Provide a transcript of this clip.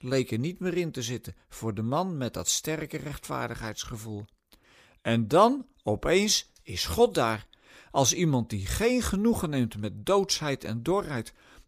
leek er niet meer in te zitten voor de man met dat sterke rechtvaardigheidsgevoel. En dan opeens is God daar. Als iemand die geen genoegen neemt met doodsheid en dorheid.